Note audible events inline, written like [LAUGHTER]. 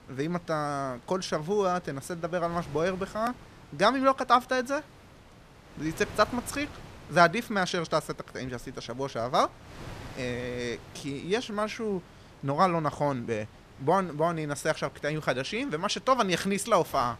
ואם אתה כל שבוע תנסה לדבר על מה שבוער בך, גם אם לא כתבת את זה, זה יצא קצת מצחיק, זה עדיף מאשר שאתה עושה את הקטעים שעשית בשבוע שעבר, [אז] כי יש משהו נורא לא נכון ב... בואו בוא אני אנסה עכשיו קטעים חדשים, ומה שטוב אני אכניס להופעה.